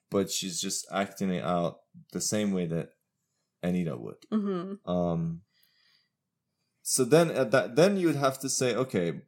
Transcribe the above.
but she's just acting it out the same way that anita would mm-hmm. um so then at that, then you'd have to say okay